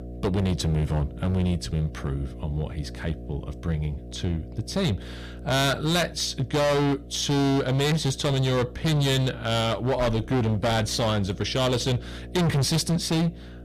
but we need to move on and we need to improve on what he's capable of bringing to the team. Uh, let's go to Amir. He says, Tom, in your opinion, uh, what are the good and bad signs of Richarlison? Inconsistency,